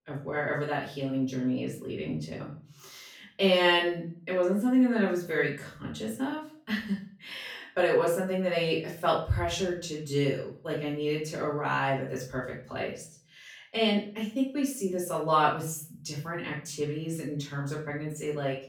of wherever that healing journey is leading to. And it wasn't something that I was very conscious of, but it was something that I felt pressured to do, like I needed to arrive at this perfect place. And I think we see this a lot with different activities in terms of pregnancy, like